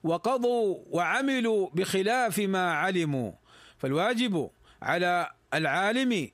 وقضوا وعملوا بخلاف ما علموا فالواجب على العالم